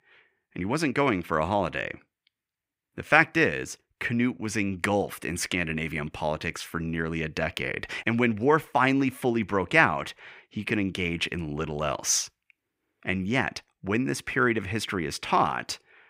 And he wasn't going for a holiday. The fact is, Knut was engulfed in Scandinavian politics for nearly a decade. And when war finally fully broke out, he could engage in little else. And yet, when this period of history is taught,